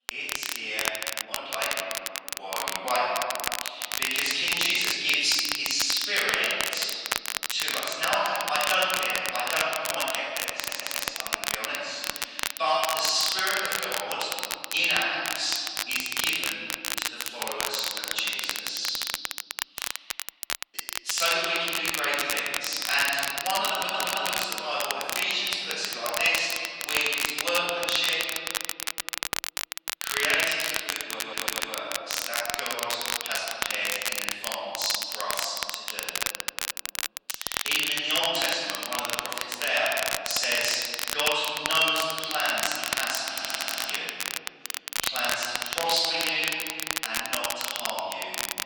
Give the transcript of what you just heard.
it's here on a plate while you wait. Because King Jesus gives his spirit to us. Now I don't I don't get it. I don't quite get this, I'm going to be honest. But the Spirit of God in Acts is given to the followers of Jesus so that we can do great things. And one of the books of the Bible, Ephesians, puts it like this We're his workmanship, created for good works that God has prepared in advance for us to do. Even in the Old Testament, one of the prophets there says, God knows the plans he has for you. Plans to prosper you and not to harm you.